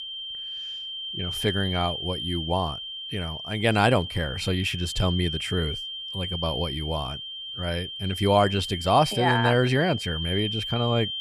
you know figuring out what you want you know again i don't care so you should just tell me the truth like about what you want right and if you are just exhausted yeah. then there's your answer maybe you just kind of like